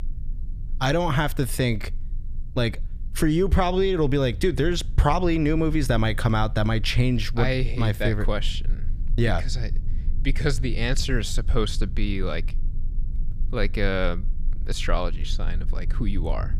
i don't have to think like for you probably it'll be like, dude, there's probably new movies that might come out that might change what I hate my that favorite question. Yeah. Because I because the answer is supposed to be like like a astrology sign of like who you are.